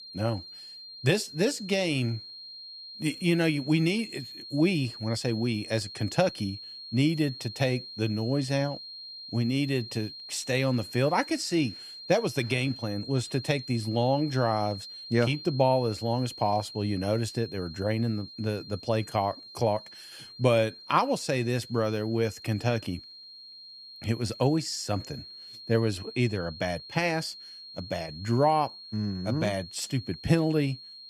no this this game you know we need we when i say we as a kentucky needed to take the noise out we needed to stay on the field i could see that was the game plan was to take these long drives yeah. keep the ball as long as possible you noticed it they were draining the the, the play cock, clock but i will say this brother with kentucky it was always something there was either a bad pass a bad drop mm-hmm. a bad stupid penalty